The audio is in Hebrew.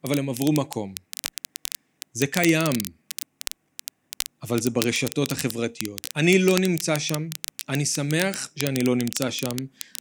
אבל הם עברו מקום, זה קיים אבל זה ברשתות החברתיות, אני לא נמצא שם, אני שמח שאני לא נמצא שם,